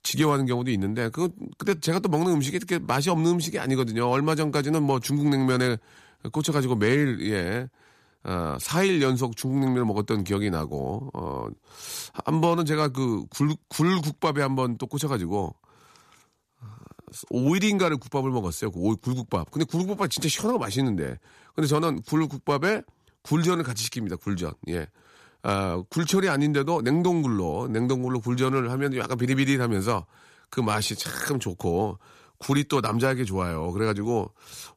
지겨워하는 경우도 있는데, 그, 근데 제가 또 먹는 음식이 게 맛이 없는 음식이 아니거든요. 얼마 전까지는 뭐 중국냉면에 꽂혀가지고 매일, 예, 어, 4일 연속 중국냉면을 먹었던 기억이 나고, 어, 한 번은 제가 그 굴, 굴국밥에 한번또 꽂혀가지고, 5일인가를 국밥을 먹었어요. 그 굴국밥. 근데 굴국밥 진짜 시원하고 맛있는데. 근데 저는 굴국밥에, 굴전을 같이 시킵니다. 굴전, 예, 아 어, 굴철이 아닌데도 냉동굴로 냉동굴로 굴전을 하면 약간 비리비리하면서 그 맛이 참 좋고 굴이 또 남자에게 좋아요. 그래가지고